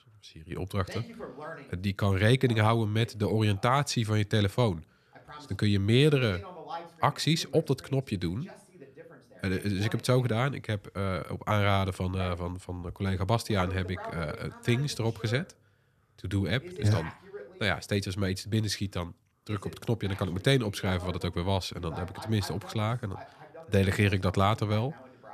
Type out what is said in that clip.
Siri opdrachten. Uh, die kan rekening houden met de oriëntatie van je telefoon. Dus dan kun je meerdere acties op dat knopje doen. Uh, dus, dus ik heb het zo gedaan. Ik heb uh, op aanraden van, uh, van, van uh, collega Bastiaan... heb ik uh, uh, Things erop gezet. To-do-app. Dus ja. dan... Nou ja, steeds als me iets binnenschiet, dan druk ik op het knopje... en dan kan ik meteen opschrijven wat het ook weer was. En dan heb ik het tenminste opgeslagen. En dan delegeer ik dat later wel